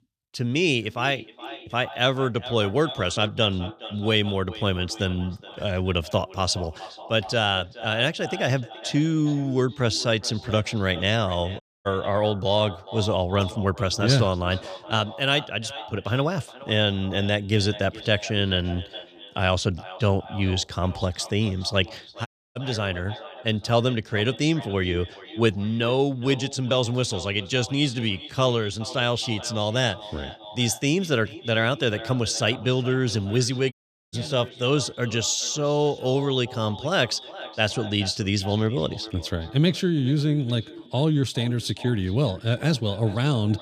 to me if i if i ever deploy wordpress i've done way more deployments than I would have thought possible. But uh, uh and actually I think I have two WordPress sites in production right now. Like our our old blog was all run from WordPress and that's yeah. still online. Um, and I I just put it behind a WAF and and that gives it that protection. And I also don't use complex themes. Like hire web designer and tell them to create a theme for you with no widgets and bells and whistles. Like it just needs to be colors and style sheets and all that. Right. These themes that are that are out there that come with site builders and WYSIWYG editors and stuff, those are just so overly complex. That's what leads to these vulnerabilities. That's right. And make sure you're using like all your standard security as well as well around